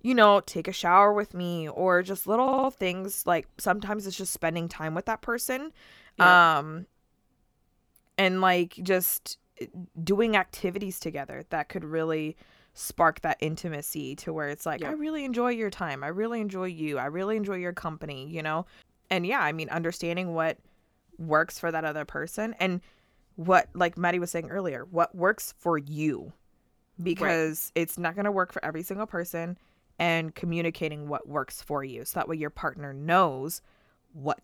you know, take a shower with me or just little things. Like sometimes it's just spending time with that person yeah. um, and like just doing activities together that could really spark that intimacy to where it's like, yeah. I really enjoy your time. I really enjoy you. I really enjoy your company, you know? And yeah, I mean, understanding what works for that other person and what, like Maddie was saying earlier, what works for you. Because right. it's not going to work for every single person and communicating what works for you. So that way your partner knows what